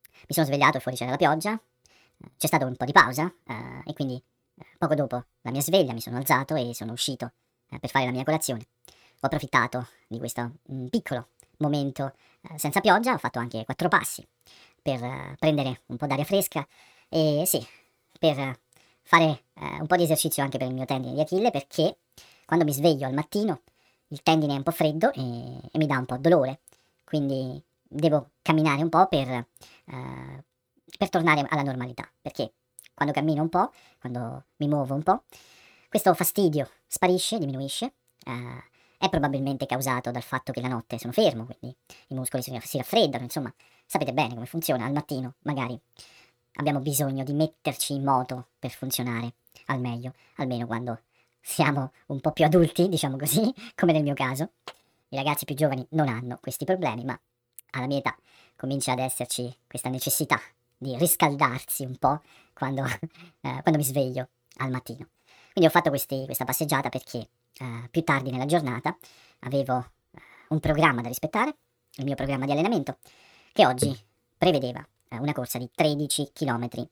mi sono svegliato e fuori c'era la pioggia. C'è stato un po' di pausa uh, e quindi poco dopo la mia sveglia mi sono alzato e sono uscito uh, per fare la mia colazione. Ho approfittato di questo um, piccolo momento uh, senza pioggia, ho fatto anche quattro passi per uh, prendere un po' d'aria fresca e sì, per fare uh, un po' di esercizio anche per il mio tendine di Achille, perché quando mi sveglio al mattino il tendine è un po' freddo e, e mi dà un po' dolore, quindi devo camminare un po' per, uh, per tornare alla normalità. Perché quando cammino un po', quando mi muovo un po', questo fastidio sparisce, diminuisce. Uh, è probabilmente causato dal fatto che la notte sono fermo quindi i muscoli si raffreddano insomma sapete bene come funziona al mattino magari abbiamo bisogno di metterci in moto per funzionare al meglio almeno quando siamo un po più adulti diciamo così come nel mio caso i ragazzi più giovani non hanno questi problemi ma alla mia età comincia ad esserci questa necessità di riscaldarsi un po' quando, eh, quando mi sveglio al mattino. Quindi ho fatto questi, questa passeggiata perché eh, più tardi nella giornata avevo un programma da rispettare, il mio programma di allenamento, che oggi prevedeva eh, una corsa di 13 km,